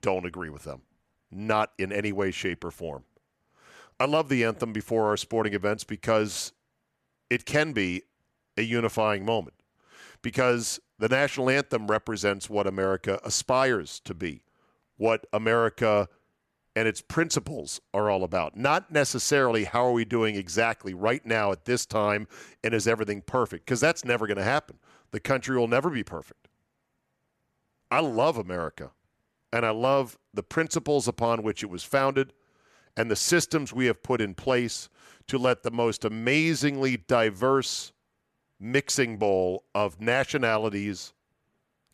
don't agree with them, not in any way shape or form. I love the anthem before our sporting events because it can be a unifying moment. Because the national anthem represents what America aspires to be. What America and its principles are all about. Not necessarily how are we doing exactly right now at this time and is everything perfect, because that's never going to happen. The country will never be perfect. I love America and I love the principles upon which it was founded and the systems we have put in place to let the most amazingly diverse mixing bowl of nationalities,